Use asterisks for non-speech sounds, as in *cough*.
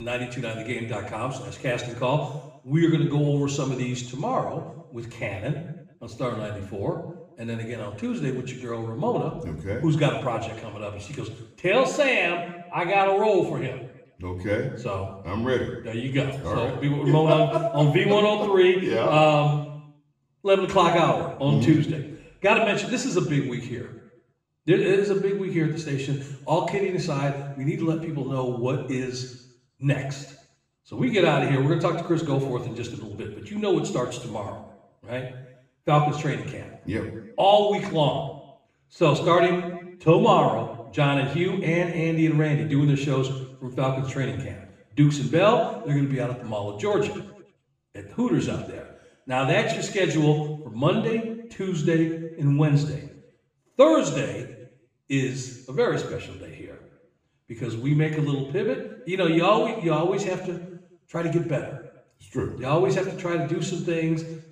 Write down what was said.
929 TheGame.com slash casting call. We are going to go over some of these tomorrow. With Cannon on Star ninety four, and then again on Tuesday with your girl Ramona, okay. who's got a project coming up, and she goes, "Tell Sam I got a role for him." Okay, so I'm ready. There you go. All so be right. *laughs* Ramona on V one hundred three. Yeah, um, eleven o'clock hour on mm-hmm. Tuesday. Got to mention this is a big week here. It is a big week here at the station. All kidding aside, we need to let people know what is next. So we get out of here. We're going to talk to Chris Goforth in just a little bit, but you know what starts tomorrow. Right? Falcons training camp. Yep. All week long. So starting tomorrow, John and Hugh and Andy and Randy doing their shows from Falcons Training Camp. Dukes and Bell, they're gonna be out at the Mall of Georgia at the Hooters out there. Now that's your schedule for Monday, Tuesday, and Wednesday. Thursday is a very special day here because we make a little pivot. You know, you always you always have to try to get better. It's true. You always have to try to do some things.